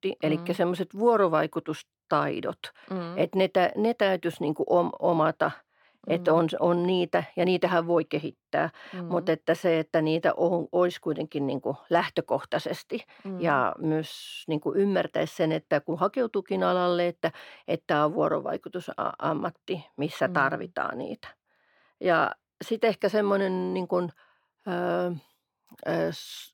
mm-hmm. eli semmoiset vuorovaikutustaidot, mm-hmm. että ne täytyisi niin kuin omata. Mm. että on on niitä ja niitä voi kehittää, mm. mutta että se, että niitä on, olisi kuitenkin niin kuin lähtökohtaisesti mm. ja myös niinku ymmärtää sen, että kun hakeutukin alalle, että että on vuorovaikutusammatti, missä tarvitaan mm. niitä, ja sitten ehkä semmonen niin